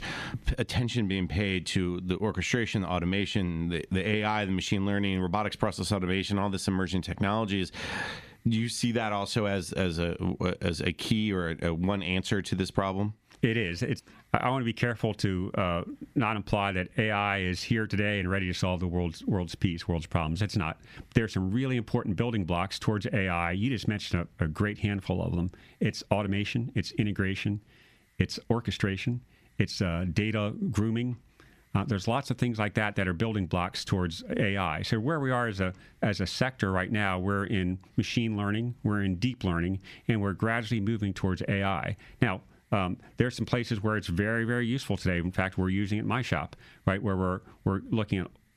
p- attention being paid to the orchestration, the automation, the, the AI, the machine learning, robotics process automation, all this emerging technologies. Do you see that also as, as a as a key or a, a one answer to this problem? It is. It's, I want to be careful to uh, not imply that AI is here today and ready to solve the world's, world's peace, world's problems. It's not. There are some really important building blocks towards AI. You just mentioned a, a great handful of them. It's automation. It's integration. It's orchestration. It's uh, data grooming. Uh, there's lots of things like that that are building blocks towards AI. So where we are as a as a sector right now, we're in machine learning. We're in deep learning, and we're gradually moving towards AI. Now, um, there are some places where it's very very useful today. In fact, we're using it in my shop, right, where we're we're looking at.